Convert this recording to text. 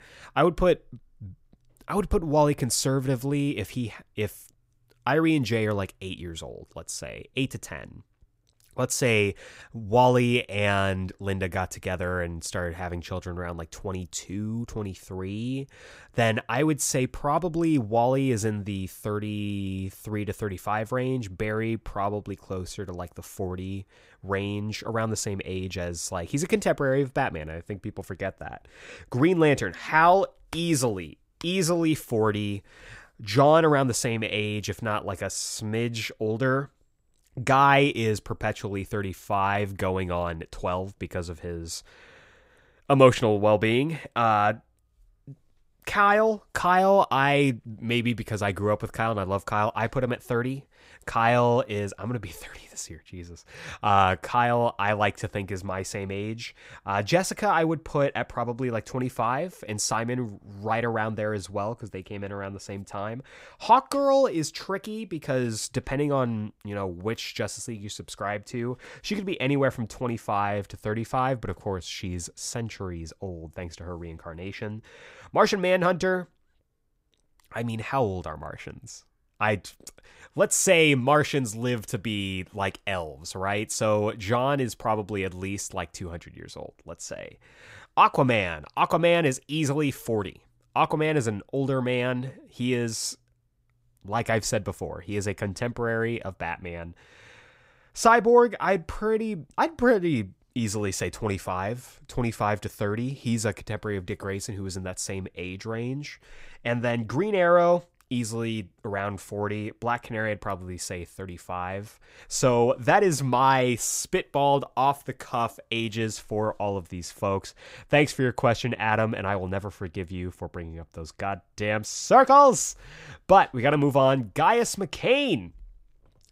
I would put I would put Wally conservatively if he if Irie and Jay are like eight years old. Let's say eight to ten let's say wally and linda got together and started having children around like 22 23 then i would say probably wally is in the 33 to 35 range barry probably closer to like the 40 range around the same age as like he's a contemporary of batman i think people forget that green lantern how easily easily 40 john around the same age if not like a smidge older Guy is perpetually 35 going on at 12 because of his emotional well being. Uh, Kyle, Kyle, I maybe because I grew up with Kyle and I love Kyle, I put him at 30 kyle is i'm gonna be 30 this year jesus uh, kyle i like to think is my same age uh, jessica i would put at probably like 25 and simon right around there as well because they came in around the same time hawkgirl is tricky because depending on you know which justice league you subscribe to she could be anywhere from 25 to 35 but of course she's centuries old thanks to her reincarnation martian manhunter i mean how old are martians I let's say Martians live to be like elves, right? So John is probably at least like 200 years old. Let's say Aquaman. Aquaman is easily 40. Aquaman is an older man. He is, like I've said before, he is a contemporary of Batman. Cyborg, I'd pretty, I'd pretty easily say 25, 25 to 30. He's a contemporary of Dick Grayson, who is in that same age range. And then Green Arrow. Easily around 40. Black Canary, I'd probably say 35. So that is my spitballed off the cuff ages for all of these folks. Thanks for your question, Adam, and I will never forgive you for bringing up those goddamn circles. But we got to move on, Gaius McCain